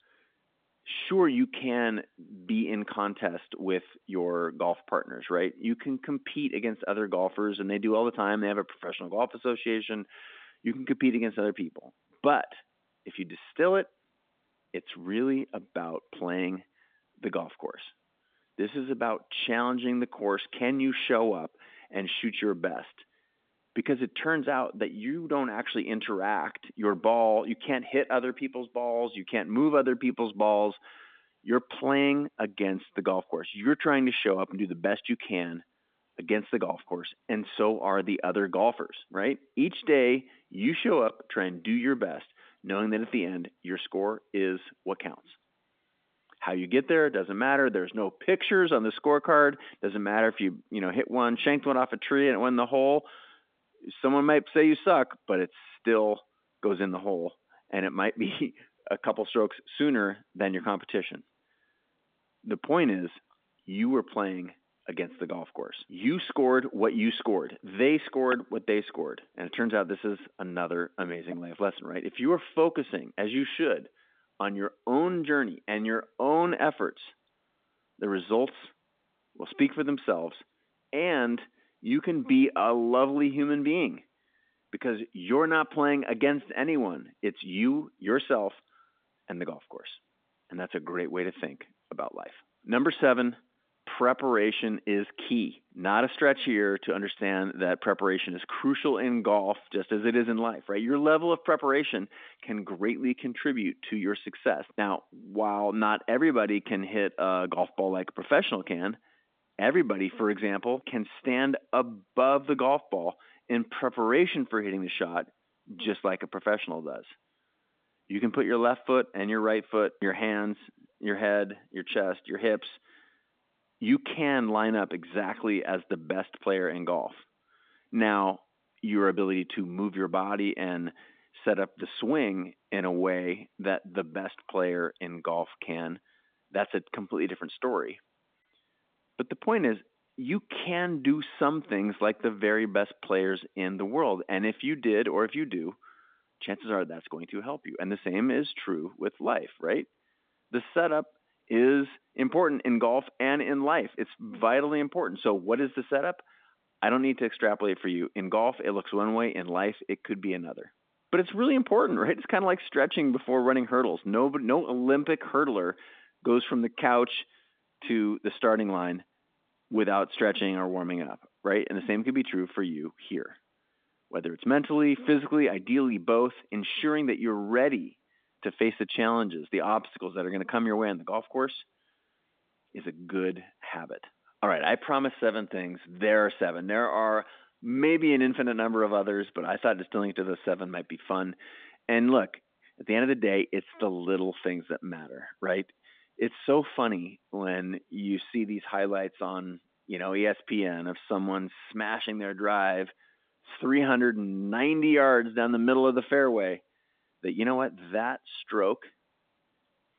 sure, you can be in contest with your golf partners, right? You can compete against other golfers, and they do all the time. They have a professional golf association. You can compete against other people. But if you distill it, it's really about playing the golf course. This is about challenging the course. Can you show up and shoot your best? Because it turns out that you don't actually interact. Your ball, you can't hit other people's balls. You can't move other people's balls. You're playing against the golf course. You're trying to show up and do the best you can. Against the golf course, and so are the other golfers, right? Each day you show up, try and do your best, knowing that at the end your score is what counts. How you get there doesn't matter. There's no pictures on the scorecard. Doesn't matter if you, you know, hit one, shanked one off a tree, and it went in the hole. Someone might say you suck, but it still goes in the hole, and it might be a couple strokes sooner than your competition. The point is, you were playing. Against the golf course. You scored what you scored. They scored what they scored. And it turns out this is another amazing life lesson, right? If you are focusing, as you should, on your own journey and your own efforts, the results will speak for themselves. And you can be a lovely human being because you're not playing against anyone. It's you, yourself, and the golf course. And that's a great way to think about life. Number seven. Preparation is key. Not a stretch here to understand that preparation is crucial in golf, just as it is in life, right? Your level of preparation can greatly contribute to your success. Now, while not everybody can hit a golf ball like a professional can, everybody, for example, can stand above the golf ball in preparation for hitting the shot, just like a professional does. You can put your left foot and your right foot, your hands, your head, your chest, your hips, you can line up exactly as the best player in golf. Now, your ability to move your body and set up the swing in a way that the best player in golf can, that's a completely different story. But the point is, you can do some things like the very best players in the world. And if you did, or if you do, chances are that's going to help you. And the same is true with life, right? The setup is important in golf and in life. It's vitally important. So what is the setup? I don't need to extrapolate for you. In golf, it looks one way, in life it could be another. But it's really important, right? It's kind of like stretching before running hurdles. No no Olympic hurdler goes from the couch to the starting line without stretching or warming up, right? And the same could be true for you here. Whether it's mentally, physically, ideally both, ensuring that you're ready to face the challenges, the obstacles that are going to come your way on the golf course is a good habit. All right. I promise seven things. There are seven. There are maybe an infinite number of others, but I thought distilling it to the seven might be fun. And look, at the end of the day, it's the little things that matter, right? It's so funny when you see these highlights on, you know, ESPN of someone smashing their drive 390 yards down the middle of the fairway. That you know what, that stroke